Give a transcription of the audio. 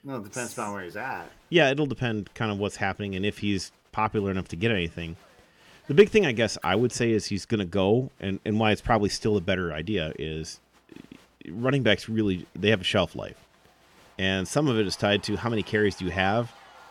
No, well, it depends S- on where he's at. Yeah, it'll depend kind of what's happening and if he's popular enough to get anything. The big thing I guess I would say is he's going to go and and why it's probably still a better idea is Running backs really—they have a shelf life, and some of it is tied to how many carries do you have,